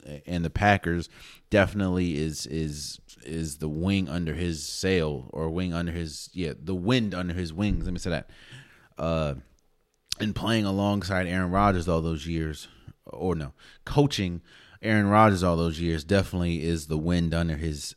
and the Packers definitely is is is the wing under his sail or wing under his yeah, the wind under his wings. Let me say that. Uh and playing alongside Aaron Rodgers all those years or no coaching Aaron Rodgers all those years definitely is the wind under his